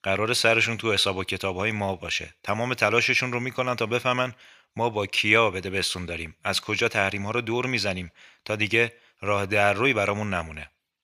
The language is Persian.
قرار سرشون تو حساب و کتابهای ما باشه تمام تلاششون رو میکنن تا بفهمن ما با کیا بده بسون داریم از کجا تحریم ها رو دور میزنیم تا دیگه راه در روی برامون نمونه